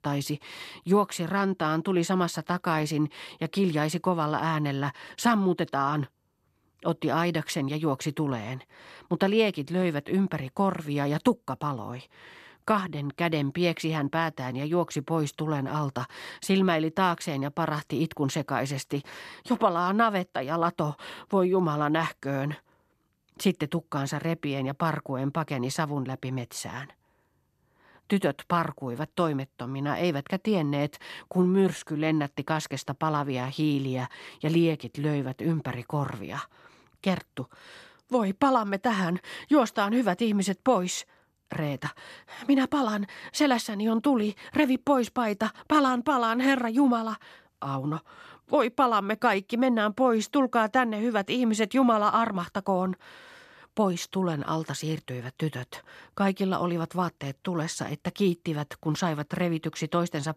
Juoksi rantaan, tuli samassa takaisin ja kiljaisi kovalla äänellä. Sammutetaan! Otti aidaksen ja juoksi tuleen, mutta liekit löivät ympäri korvia ja tukka paloi. Kahden käden pieksi hän päätään ja juoksi pois tulen alta. Silmäili taakseen ja parahti itkun sekaisesti. Jopalaa navetta ja lato, voi jumala nähköön. Sitten tukkaansa repien ja parkuen pakeni savun läpi metsään. Tytöt parkuivat toimettomina, eivätkä tienneet, kun myrsky lennätti kaskesta palavia hiiliä ja liekit löivät ympäri korvia. Kerttu, voi palamme tähän, juostaan hyvät ihmiset pois. Reeta, minä palan. Selässäni on tuli. Revi pois paita. Palaan, palaan, Herra Jumala. Auno, voi palamme kaikki. Mennään pois. Tulkaa tänne, hyvät ihmiset. Jumala, armahtakoon. Pois tulen alta siirtyivät tytöt. Kaikilla olivat vaatteet tulessa, että kiittivät, kun saivat revityksi toistensa